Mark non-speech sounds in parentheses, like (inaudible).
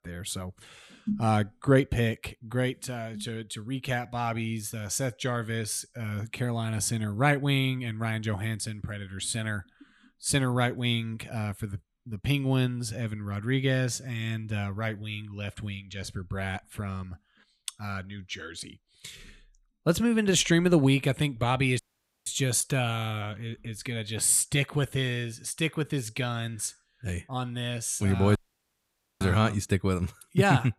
there. So uh, great pick. Great uh, to to recap Bobby's uh, Seth Jarvis, uh, Carolina Center Right Wing, and Ryan Johansson, Predator Center Center Right Wing uh, for the the Penguins. Evan Rodriguez and uh, Right Wing Left Wing Jesper Bratt from uh, New Jersey. Let's move into stream of the week. I think Bobby is just uh is, is going to just stick with his stick with his guns hey, on this. When your boys are um, hot, you stick with them. (laughs) yeah.